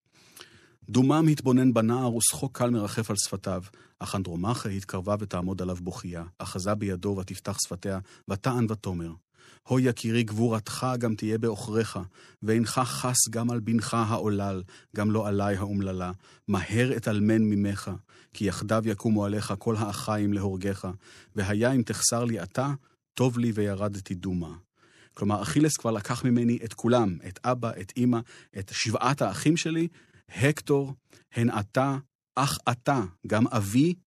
דומם התבונן בנער ושחוק קל מרחף על שפתיו, אך אנדרומחה התקרבה ותעמוד עליו בוכייה, אחזה בידו ותפתח שפתיה, וטען ותאמר. הו יקירי גבורתך, גם תהיה בעוכרך, ואינך חס גם על בנך העולל, גם לא עלי האומללה. מהר אתאלמן ממך, כי יחדיו יקומו עליך כל האחיים להורגך, והיה אם תחסר לי אתה, טוב לי וירדתי דומה. כלומר, אכילס כבר לקח ממני את כולם, את אבא, את אימא, את שבעת האחים שלי, הקטור, הן אתה, אך אתה, גם אבי,